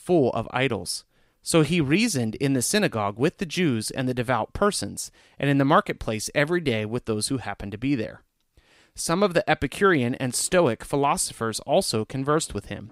full of idols. So he reasoned in the synagogue with the Jews and the devout persons, and in the marketplace every day with those who happened to be there. Some of the Epicurean and Stoic philosophers also conversed with him,